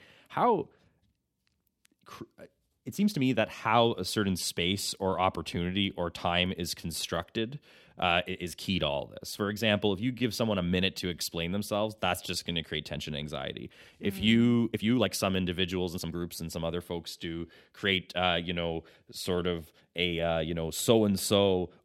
how. Cr- it seems to me that how a certain space or opportunity or time is constructed uh, is key to all this for example if you give someone a minute to explain themselves that's just going to create tension and anxiety mm-hmm. if, you, if you like some individuals and some groups and some other folks do create uh, you know sort of a uh, you know so and so